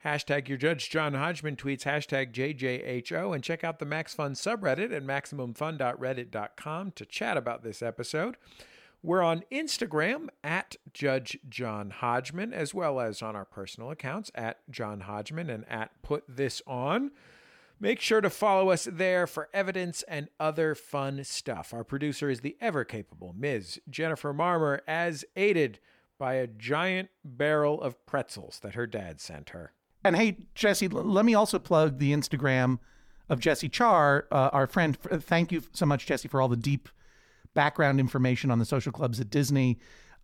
Hashtag your Judge John Hodgman tweets hashtag JJHO and check out the MaxFun subreddit at MaximumFun.reddit.com to chat about this episode we're on Instagram at judge John Hodgman as well as on our personal accounts at John Hodgman and at put this on make sure to follow us there for evidence and other fun stuff our producer is the ever capable Ms Jennifer Marmer as aided by a giant barrel of pretzels that her dad sent her and hey Jesse l- let me also plug the Instagram of Jesse char uh, our friend thank you so much Jesse for all the deep Background information on the social clubs at Disney.